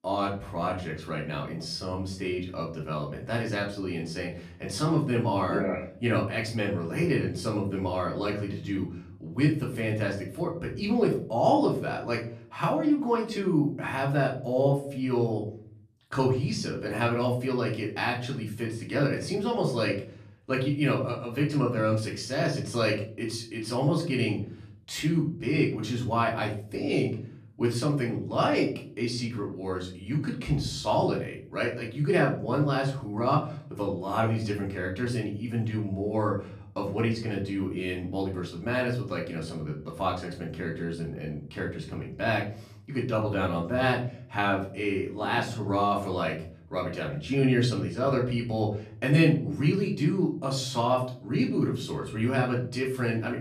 odd projects right now in some stage of development. That is absolutely insane. And some of them are, you know, X Men related, and some of them are likely to do with the Fantastic Four. But even with all of that, like, how are you going to have that all feel? cohesive and have it all feel like it actually fits together it seems almost like like you know a, a victim of their own success it's like it's it's almost getting too big which is why i think with something like a secret wars you could consolidate right like you could have one last hoorah with a lot of these different characters and even do more of what he's gonna do in Multiverse of Madness with like you know, some of the, the Fox X-Men characters and, and characters coming back. You could double down on that, have a last hurrah for like Robbie Downing Jr., some of these other people, and then really do a soft reboot of sorts where you have a different. I